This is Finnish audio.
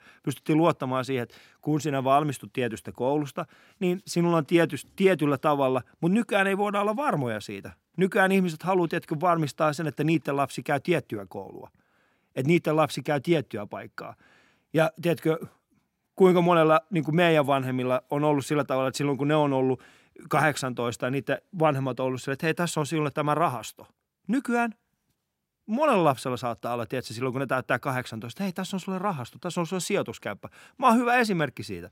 Pystyttiin luottamaan siihen, että kun sinä valmistut tietystä koulusta, niin sinulla on tiety, tietyllä tavalla, mutta nykään ei voida olla varmoja siitä. Nykyään ihmiset haluaa tietkö, varmistaa sen, että niiden lapsi käy tiettyä koulua. Että niiden lapsi käy tiettyä paikkaa. Ja tiedätkö... Kuinka monella niin kuin meidän vanhemmilla on ollut sillä tavalla, että silloin kun ne on ollut 18 niitä niiden vanhemmat on ollut sillä, että hei, tässä on silloin tämä rahasto. Nykyään monella lapsella saattaa olla tiedätkö, silloin, kun ne täyttää 18, hei, tässä on sulle rahasto, tässä on sulle sijoituskäyppä. Mä oon hyvä esimerkki siitä.